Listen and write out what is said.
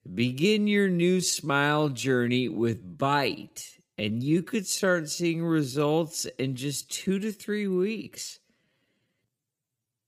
Begin your new smile journey with Bite, and you could start seeing results in just two to three weeks.